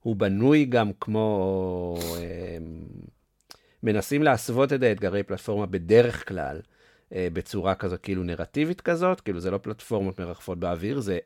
הוא בנוי גם כמו, מנסים להסוות את האתגרי פלטפורמה בדרך כלל, בצורה כזו, כאילו נרטיבית כזאת, כאילו זה לא פלטפורמות מרחפות באוויר, זה